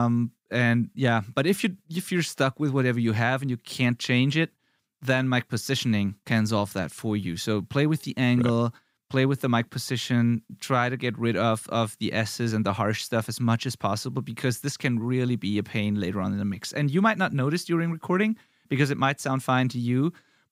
And yeah but if you if you're stuck with whatever you have and you can't change it, then mic positioning can solve that for you. So, play with the angle, right. play with the mic position, try to get rid of of the S's and the harsh stuff as much as possible because this can really be a pain later on in the mix. And you might not notice during recording because it might sound fine to you.